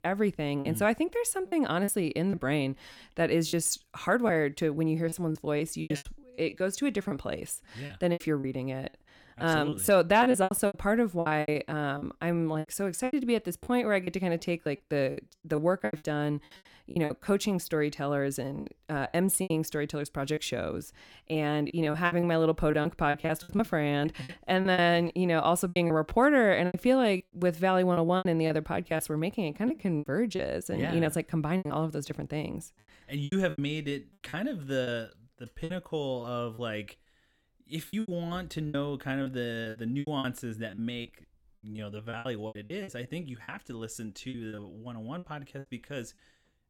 everything and mm-hmm. so i think there's something honestly in the brain that is just hardwired to when you hear someone's voice you yeah. just it goes to a different place yeah. than if you're reading it. Um, so, that is also part of why um, I'm like so excited to be at this point where I get to kind of take like the the work I've done, you know, coaching storytellers and uh, emceeing Storytellers Project shows and, you know, having my little podunk podcast with my friend and then, you know, also being a reporter. And I feel like with Valley 101 and the other podcasts we're making, it kind of converges. And, yeah. you know, it's like combining all of those different things. And you have made it kind of the, the pinnacle of like, if you want to know kind of the the nuances that make you know the valley what it is, I think you have to listen to the one on one podcast because